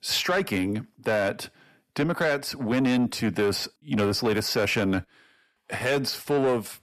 striking that democrats went into this you know this latest session. Heads full of